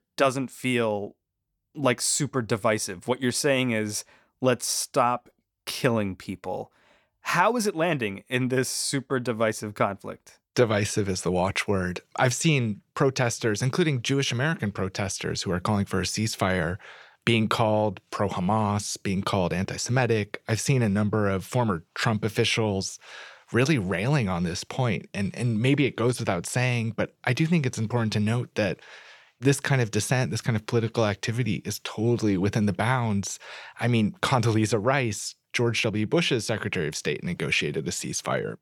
doesn't feel like super divisive. What you're saying is, let's stop killing people. How is it landing in this super divisive conflict? Divisive is the watchword. I've seen protesters, including Jewish American protesters who are calling for a ceasefire. Being called pro Hamas, being called anti-Semitic. I've seen a number of former Trump officials really railing on this point. And, and maybe it goes without saying, but I do think it's important to note that this kind of dissent, this kind of political activity is totally within the bounds. I mean, Condoleezza Rice, George W. Bush's Secretary of State, negotiated a ceasefire.